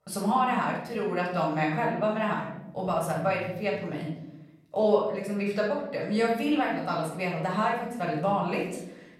som har det här, tror att de är själva med det här. Och bara så här: mm. vad är det för fel på mig? och liksom vifta bort det. Men jag vill verkligen att alla ska veta att det här är faktiskt väldigt vanligt.